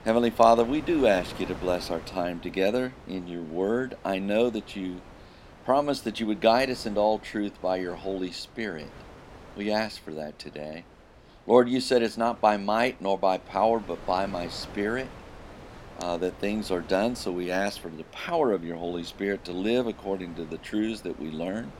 Heavenly Father, we do ask you to bless our time together in your Word. I know that you promised that you would guide us into all truth by your Holy Spirit. We ask for that today. Lord, you said it's not by might nor by power, but by my Spirit. Uh, that things are done, so we ask for the power of your Holy Spirit to live according to the truths that we learn.